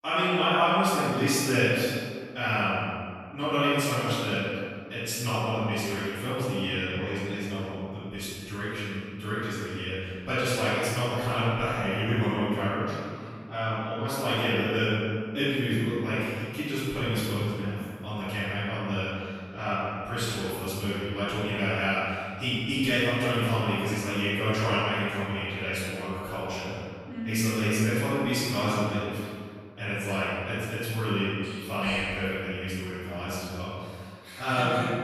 I mean, I, I almost think less that um not, not even so much that. It's not one of the best directed films of the year or he's he's not one of the best direction directors of the year but just like it's not the kind of behavior we want to encourage mm. um, almost like yeah the, the interviews like he kept just putting his foot in his mouth on the campaign on the um, press tour for this movie like talking about how he he gave up doing comedy because he's like yeah go try and make a comedy in today's woke culture mm-hmm. he said, he said that's why the best guys have left. And it's like it's it's really funny and perfect that he used the word guys as well. Um,